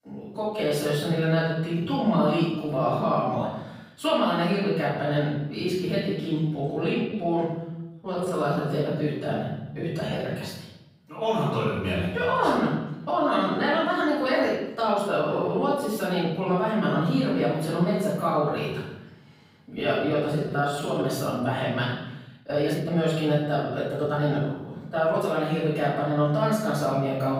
kokeissa, jossa niille näytettiin tummaa liikkuvaa haamoa. Suomalainen hirvikärpäinen iski heti kimppuun kuin limppuun. Ruotsalaiset eivät yhtään yhtä herkästi. No onhan toi nyt mielenkiintoista. No on, on, on. Näillä on vähän niin kuin eri tausta. Ruotsissa niin kuulemma vähemmän on hirviä, mutta se on metsäkauriita, ja joita sitten taas Suomessa on vähemmän. Ja sitten myöskin, että, että tota niin, tämä ruotsalainen hirvikärpänen niin on Tanskan salmien